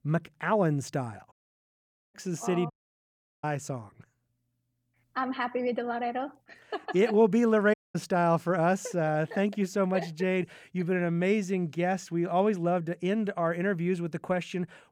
McAllen style? Texas oh. city Psy song? I'm happy with the Laredo. it will be Laredo style for us. Uh, thank you so much, Jade. You've been an amazing guest. We always love to end our interviews with the question